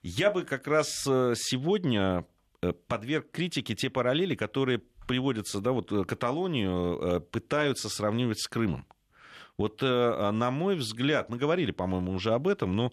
я бы как раз сегодня подверг критике те параллели, которые приводятся, да, вот Каталонию пытаются сравнивать с Крымом. Вот, на мой взгляд, мы говорили, по-моему, уже об этом, но